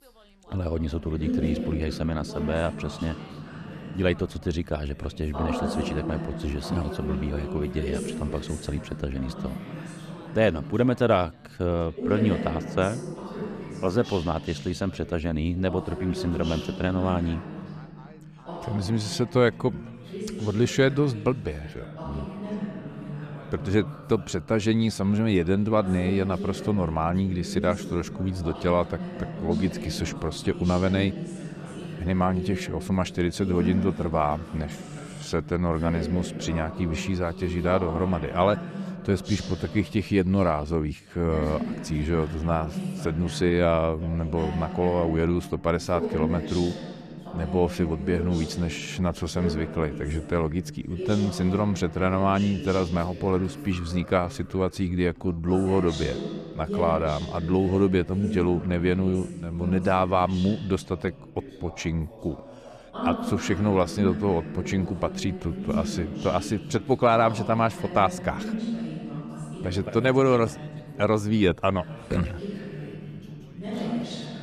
Ale hodně jsou to lidi, kteří spolíhají sami na sebe a přesně dělají to, co ty říkáš, že prostě, když by nešli cvičit, tak mají pocit, že se něco no. blbýho jako vidějí a přitom pak jsou celý přetažený z toho. To je jedno. Půjdeme teda k první otázce. Lze poznat, jestli jsem přetažený nebo trpím syndromem přetrénování? Tak myslím, že se to jako odlišuje dost blbě. Že? Mm. Protože to přetažení samozřejmě jeden, dva dny je naprosto normální, když si dáš trošku víc do těla, tak, tak logicky jsi prostě unavený. Minimálně těch 8 40 hodin to trvá, než se ten organismus při nějaký vyšší zátěži dá dohromady. Ale to je spíš po takových těch jednorázových akcích, že To znás Sednu si a, nebo na kolo a ujedu 150 km nebo si odběhnu víc než na co jsem zvyklý. Takže to je logický. Ten syndrom trenování teda z mého pohledu spíš vzniká v situacích, kdy jako dlouhodobě nakládám a dlouhodobě tomu tělu nevěnuju, nebo nedávám mu dostatek odpočinku. A co všechno vlastně do toho odpočinku patří, to, to asi to asi předpokládám, že tam máš v otázkách. Takže tak to nebudu roz, rozvíjet, ano.